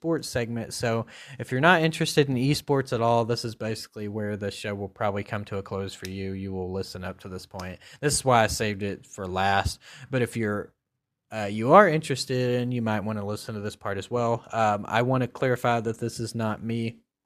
segment. So if you're not interested in esports at all, this is basically where the show will probably come to a close for you. You will listen up to this point. This is why I saved it for last. But if you're uh, you are interested and in, you might want to listen to this part as well. Um, I want to clarify that this is not me.